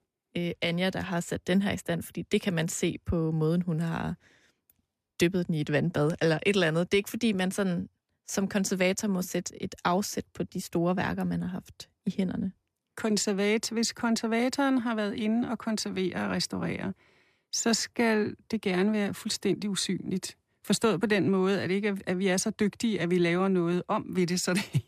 øh, Anja, der har sat den her i stand, fordi det kan man se på måden, hun har dyppet den i et vandbad, eller et eller andet. Det er ikke fordi, man sådan som konservator må sætte et afsæt på de store værker, man har haft i hænderne. Konservat. Hvis konservatoren har været inde og konserverer og restaurere så skal det gerne være fuldstændig usynligt. Forstået på den måde, at, ikke, at vi er så dygtige, at vi laver noget om ved det, så det